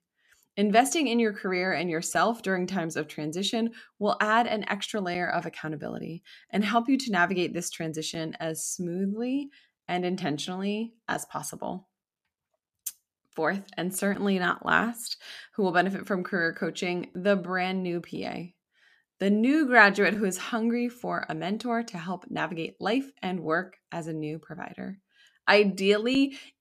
Investing in your career and yourself during times of transition will add an extra layer of accountability and help you to navigate this transition as smoothly and intentionally as possible. Fourth, and certainly not last, who will benefit from career coaching the brand new PA. The new graduate who is hungry for a mentor to help navigate life and work as a new provider. Ideally,